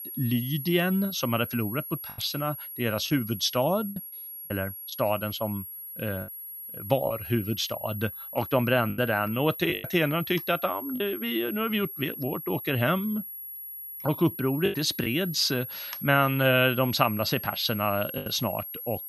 Lydien, som hade förlorat mot perserna, deras huvudstad, eller staden som var huvudstad och de brände den och Atenarna tyckte att ah, vi, nu har vi gjort vårt, åker hem. Och upproret det spreds, men de samlade sig perserna snart